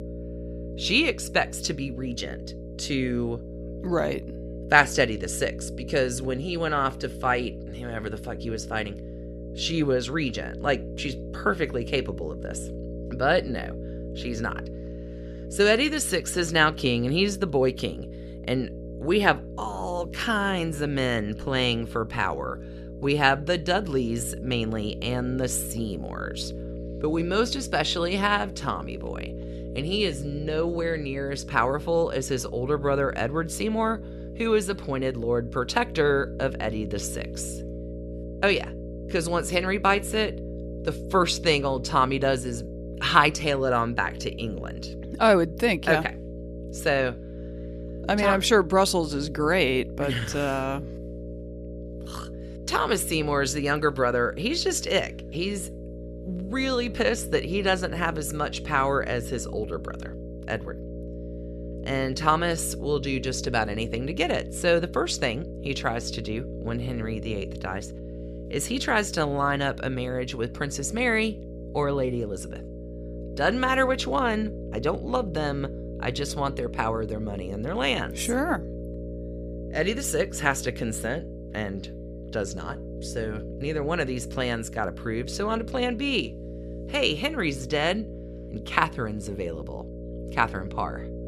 she expects to be regent to right. Fast Eddie the Six, because when he went off to fight whoever the fuck he was fighting, she was regent. Like she's perfectly capable of this, but no, she's not. So Eddie the Six is now king, and he's the boy king. And we have all kinds of men playing for power. We have the Dudleys mainly, and the Seymour's. But we most especially have Tommy Boy. And he is nowhere near as powerful as his older brother, Edward Seymour, who is appointed Lord Protector of Eddie VI. Oh, yeah. Because once Henry bites it, the first thing old Tommy does is hightail it on back to England. Oh, I would think. Yeah. Okay. So. I mean, Tom- I'm sure Brussels is great, but. uh... Thomas Seymour is the younger brother. He's just ick. He's. Really pissed that he doesn't have as much power as his older brother, Edward. And Thomas will do just about anything to get it. So, the first thing he tries to do when Henry VIII dies is he tries to line up a marriage with Princess Mary or Lady Elizabeth. Doesn't matter which one, I don't love them. I just want their power, their money, and their land. Sure. Eddie VI has to consent and does not. So neither one of these plans got approved. So on to plan B. Hey, Henry's dead and Catherine's available. Catherine Parr.